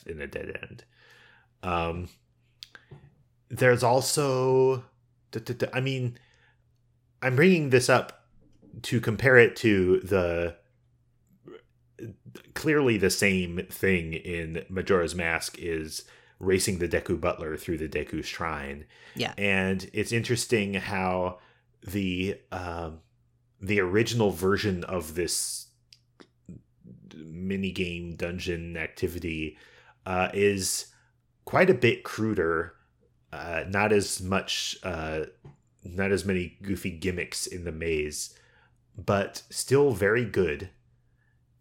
in a dead end. Um, there's also, I mean, I'm bringing this up. To compare it to the clearly the same thing in Majora's mask is racing the Deku Butler through the Deku's shrine. Yeah, and it's interesting how the uh, the original version of this minigame dungeon activity uh, is quite a bit cruder, uh, not as much uh, not as many goofy gimmicks in the maze but still very good